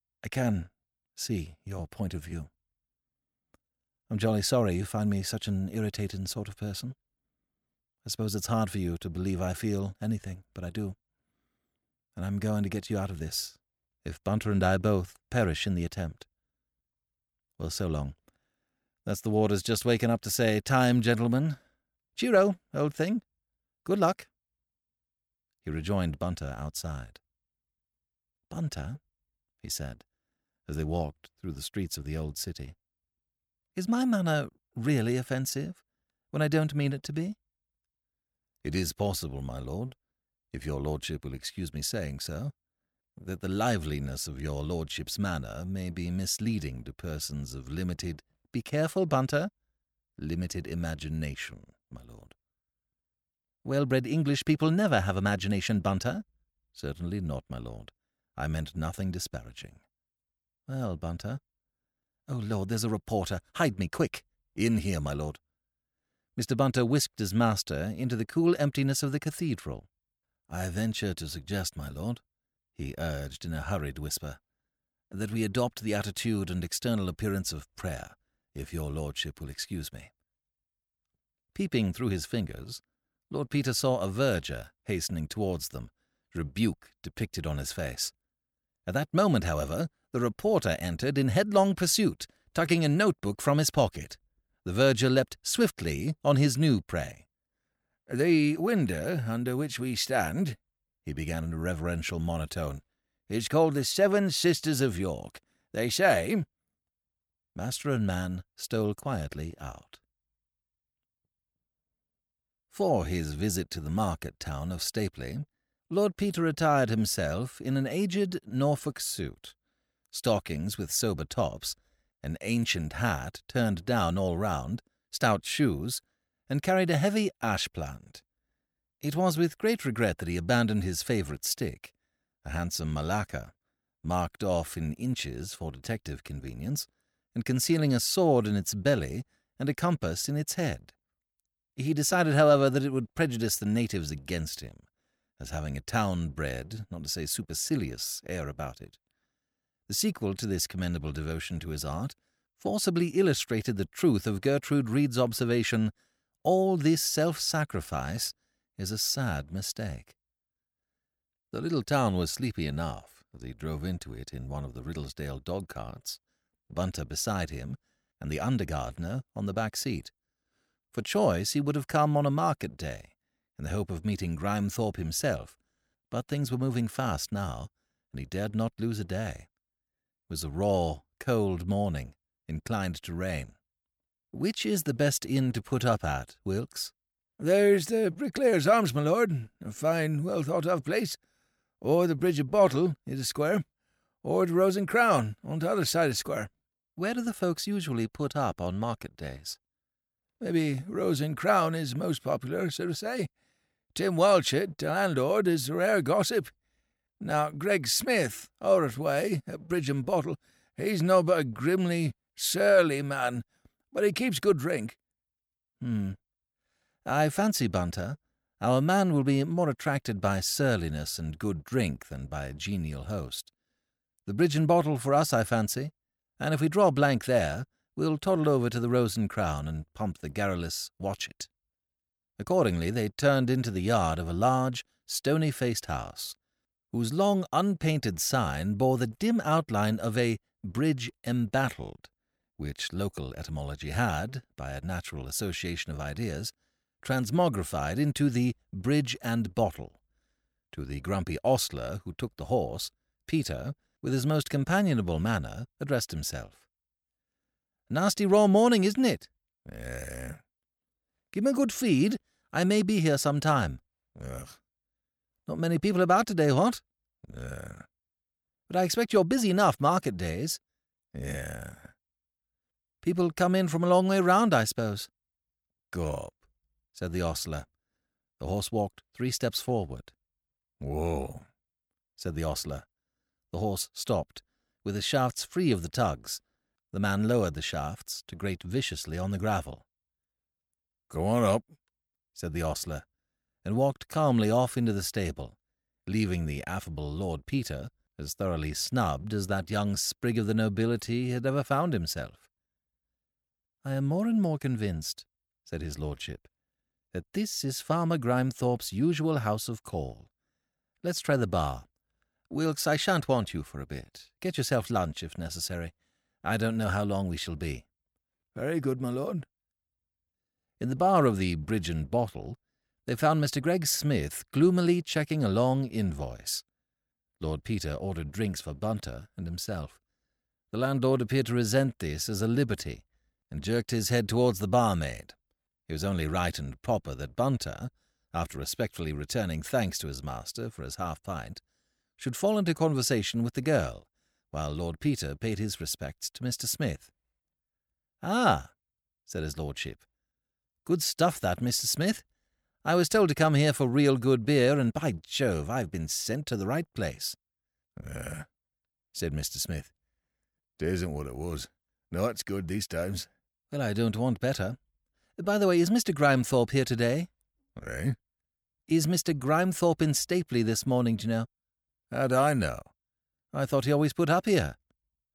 I can. See your point of view. I'm jolly sorry you find me such an irritating sort of person. I suppose it's hard for you to believe I feel anything, but I do. And I'm going to get you out of this, if Bunter and I both perish in the attempt. Well, so long. That's the warders just waking up to say, Time, gentlemen. Cheerio, old thing. Good luck. He rejoined Bunter outside. Bunter? he said. As they walked through the streets of the old city, is my manner really offensive when I don't mean it to be? It is possible, my lord, if your lordship will excuse me saying so, that the liveliness of your lordship's manner may be misleading to persons of limited be careful, Bunter, limited imagination, my lord. Well bred English people never have imagination, Bunter. Certainly not, my lord. I meant nothing disparaging. Well, Bunter. Oh, Lord, there's a reporter! Hide me, quick! In here, my Lord. Mr. Bunter whisked his master into the cool emptiness of the cathedral. I venture to suggest, my Lord, he urged in a hurried whisper, that we adopt the attitude and external appearance of prayer, if your Lordship will excuse me. Peeping through his fingers, Lord Peter saw a verger hastening towards them, rebuke depicted on his face. At that moment, however, the reporter entered in headlong pursuit, tucking a notebook from his pocket. The verger leapt swiftly on his new prey. The window under which we stand, he began in a reverential monotone, is called the Seven Sisters of York. They say Master and man stole quietly out. For his visit to the market town of Stapley, Lord Peter attired himself in an aged Norfolk suit. Stockings with sober tops, an ancient hat turned down all round, stout shoes, and carried a heavy ash plant. It was with great regret that he abandoned his favourite stick, a handsome malacca, marked off in inches for detective convenience, and concealing a sword in its belly and a compass in its head. He decided, however, that it would prejudice the natives against him, as having a town bred, not to say supercilious, air about it. The sequel to this commendable devotion to his art forcibly illustrated the truth of Gertrude Reed's observation All this self sacrifice is a sad mistake. The little town was sleepy enough as he drove into it in one of the Riddlesdale dog carts, Bunter beside him, and the undergardener on the back seat. For choice he would have come on a market day in the hope of meeting Grimethorpe himself, but things were moving fast now, and he dared not lose a day was a raw, cold morning, inclined to rain. Which is the best inn to put up at, Wilkes? There's the Bricklayer's Arms, my lord, a fine, well-thought-of place, or the Bridge of Bottle, is a square, or the Rose and Crown, on the other side of the square. Where do the folks usually put up on market days? Maybe Rose and Crown is most popular, so to say. Tim Walsh it, the Landlord is rare gossip. Now, Greg Smith, or at Way, at Bridge and Bottle, he's no but a grimly surly man, but he keeps good drink. Hmm. I fancy, Bunter, our man will be more attracted by surliness and good drink than by a genial host. The Bridge and Bottle for us, I fancy, and if we draw blank there, we'll toddle over to the Rosen Crown and pump the garrulous Watchet. Accordingly, they turned into the yard of a large, stony faced house whose long unpainted sign bore the dim outline of a bridge embattled which local etymology had by a natural association of ideas transmogrified into the bridge and bottle to the grumpy ostler who took the horse peter with his most companionable manner addressed himself nasty raw morning isn't it give me a good feed i may be here some time not many people about today, what? Yeah. But I expect you're busy enough market days. Yeah. People come in from a long way round, I suppose. Go up," said the ostler. The horse walked three steps forward. Whoa," said the ostler. The horse stopped, with the shafts free of the tugs. The man lowered the shafts to grate viciously on the gravel. Go on up," said the ostler and walked calmly off into the stable, leaving the affable Lord Peter, as thoroughly snubbed as that young sprig of the nobility had ever found himself. I am more and more convinced, said his lordship, that this is Farmer Grimethorpe's usual house of call. Let's try the bar. Wilkes, I shan't want you for a bit. Get yourself lunch, if necessary. I don't know how long we shall be. Very good, my lord. In the bar of the bridge and bottle, they found Mr Greg Smith gloomily checking a long invoice. Lord Peter ordered drinks for Bunter and himself. The landlord appeared to resent this as a liberty, and jerked his head towards the barmaid. It was only right and proper that Bunter, after respectfully returning thanks to his master for his half pint, should fall into conversation with the girl, while Lord Peter paid his respects to Mr Smith. Ah, said his lordship. Good stuff that, Mr Smith. I was told to come here for real good beer, and by Jove, I've been sent to the right place. Ah, uh, said Mr. Smith. It isn't what it was. No, it's good these times. Well, I don't want better. By the way, is Mr. Grimthorpe here today? Eh? Is Mr. Grimethorpe in Stapley this morning, do you know? How do I know? I thought he always put up here.